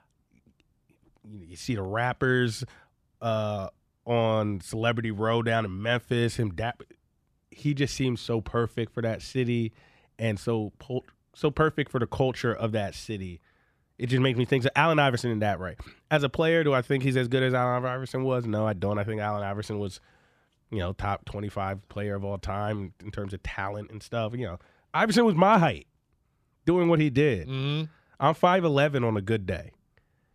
You see the rappers uh, on Celebrity Road down in Memphis. Him, that, he just seems so perfect for that city, and so so perfect for the culture of that city. It just makes me think of Allen Iverson in that right. As a player, do I think he's as good as Alan Iverson was? No, I don't. I think Allen Iverson was, you know, top 25 player of all time in terms of talent and stuff. You know, Iverson was my height doing what he did. Mm-hmm. I'm 5'11 on a good day,